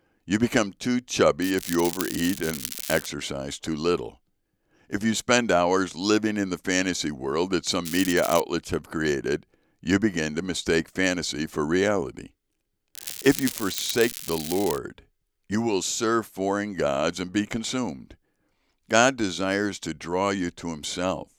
You become too chubby if you overeat and exercise too little. If you spend hours living in the fantasy world that some media outlets have created, you begin to mistake fantasy for reality. If you forsake the Lord, you will serve foreign gods and be consumed. God desires to draw you to himself.